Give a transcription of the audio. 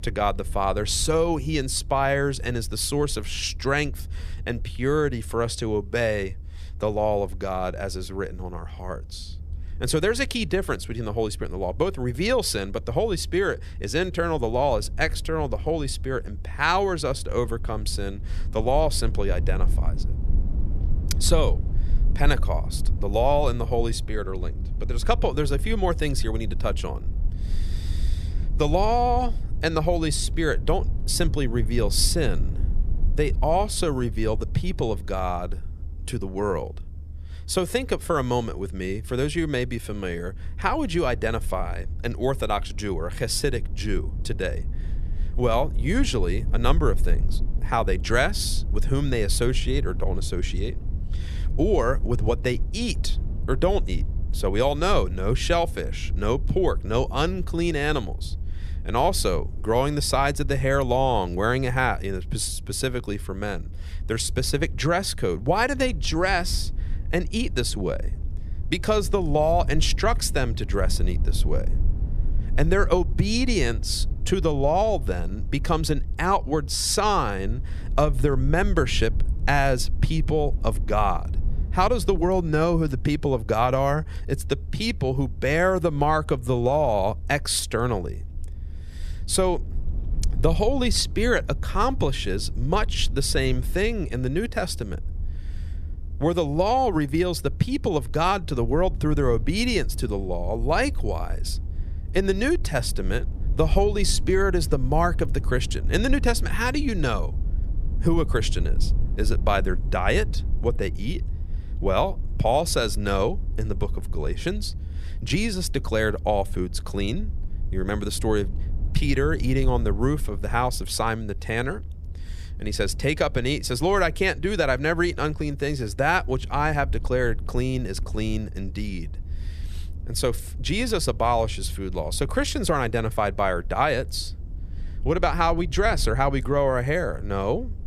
to God the Father. So he inspires and is the source of strength and purity for us to obey the law of God as is written on our hearts. And so there's a key difference between the Holy Spirit and the law. Both reveal sin, but the Holy Spirit is internal, the law is external. The Holy Spirit empowers us to overcome sin, the law simply identifies it. So, Pentecost, the law and the Holy Spirit are linked. But there's a couple, there's a few more things here we need to touch on. The law and the Holy Spirit don't simply reveal sin. They also reveal the people of God to the world. So think for a moment with me, for those of you who may be familiar, how would you identify an Orthodox Jew or a Hasidic Jew today? Well, usually a number of things. How they dress, with whom they associate or don't associate. Or with what they eat or don't eat. So we all know no shellfish, no pork, no unclean animals. And also growing the sides of the hair long, wearing a hat, you know, specifically for men. Their specific dress code. Why do they dress and eat this way? Because the law instructs them to dress and eat this way. And their obedience to the law then becomes an outward sign of their membership as people of God. How does the world know who the people of God are? It's the people who bear the mark of the law externally. So the Holy Spirit accomplishes much the same thing in the New Testament, where the law reveals the people of God to the world through their obedience to the law. Likewise, in the New Testament, the Holy Spirit is the mark of the Christian. In the New Testament, how do you know who a Christian is? Is it by their diet, what they eat? well, paul says no in the book of galatians. jesus declared all foods clean. you remember the story of peter eating on the roof of the house of simon the tanner. and he says, take up and eat, he says lord, i can't do that. i've never eaten unclean things. is that, which i have declared clean, is clean indeed. and so jesus abolishes food laws. so christians aren't identified by our diets. what about how we dress or how we grow our hair? no.